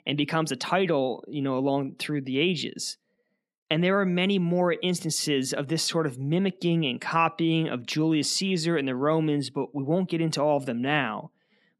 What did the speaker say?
and becomes a title, you know, along through the ages. And there are many more instances of this sort of mimicking and copying of Julius Caesar and the Romans. But we won't get into all of them now.